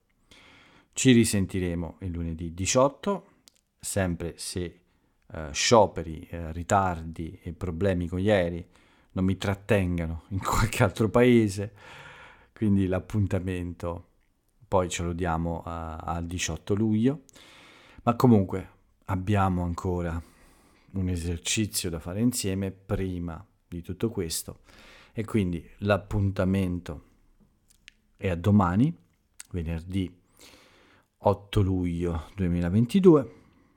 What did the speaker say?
ci risentiremo il lunedì 18 sempre se Uh, scioperi, uh, ritardi e problemi con ieri non mi trattengano in qualche altro paese quindi l'appuntamento poi ce lo diamo uh, al 18 luglio ma comunque abbiamo ancora un esercizio da fare insieme prima di tutto questo e quindi l'appuntamento è a domani venerdì 8 luglio 2022